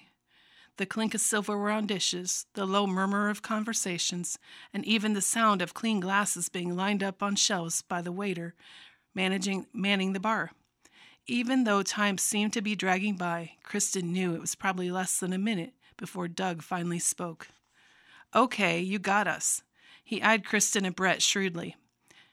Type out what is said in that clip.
The clink of silverware on dishes, the low murmur of conversations, and even the sound of clean glasses being lined up on shelves by the waiter managing, manning the bar. Even though time seemed to be dragging by, Kristen knew it was probably less than a minute before Doug finally spoke. Okay, you got us. He eyed Kristen and Brett shrewdly.